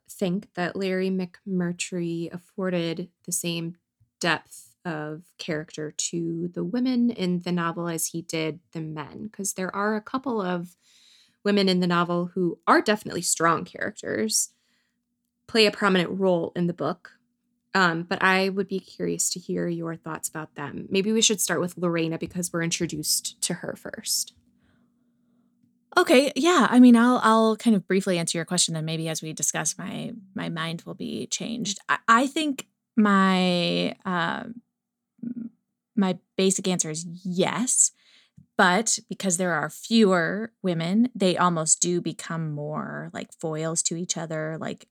think that Larry McMurtry afforded the same depth of character to the women in the novel as he did the men? Because there are a couple of women in the novel who are definitely strong characters, play a prominent role in the book. Um, but I would be curious to hear your thoughts about them. Maybe we should start with Lorena because we're introduced to her first. Okay. Yeah. I mean, I'll I'll kind of briefly answer your question, and maybe as we discuss, my my mind will be changed. I, I think my um uh, my basic answer is yes. But because there are fewer women, they almost do become more like foils to each other. Like